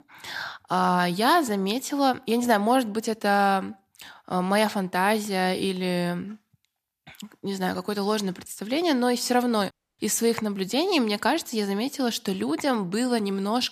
да. Я заметила, я не знаю, может быть это моя фантазия или не знаю какое-то ложное представление, но все равно из своих наблюдений мне кажется, я заметила, что людям было